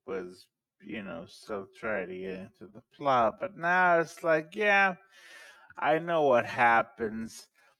was you know still trying to get into the plot, but now it's like yeah, I know what happens